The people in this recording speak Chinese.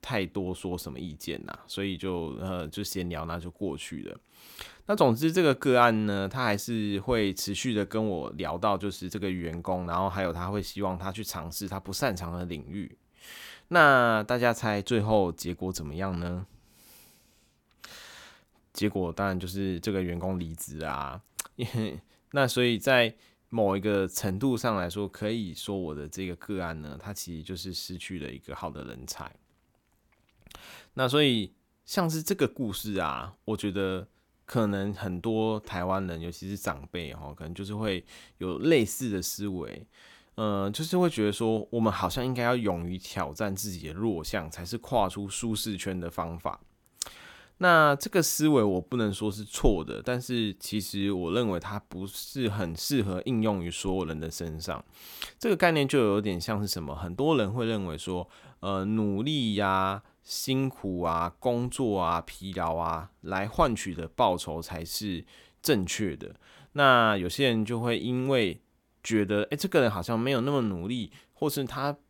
太多说什么意见啦、啊，所以就呃就先聊，那就过去了。那总之这个个案呢，他还是会持续的跟我聊到，就是这个员工，然后还有他会希望他去尝试他不擅长的领域。那大家猜最后结果怎么样呢？结果当然就是这个员工离职啊。那所以在某一个程度上来说，可以说我的这个个案呢，他其实就是失去了一个好的人才。那所以，像是这个故事啊，我觉得可能很多台湾人，尤其是长辈哦，可能就是会有类似的思维，嗯、呃，就是会觉得说，我们好像应该要勇于挑战自己的弱项，才是跨出舒适圈的方法。那这个思维我不能说是错的，但是其实我认为它不是很适合应用于所有人的身上。这个概念就有点像是什么？很多人会认为说，呃，努力呀、啊、辛苦啊、工作啊、疲劳啊，来换取的报酬才是正确的。那有些人就会因为觉得，哎、欸，这个人好像没有那么努力，或是他